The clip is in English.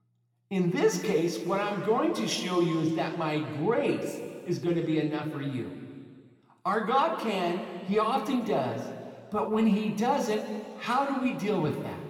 In this case, what I'm going to show you is that my grace is going to be enough for you. Our God can, He often does. But when he doesn't, how do we deal with that?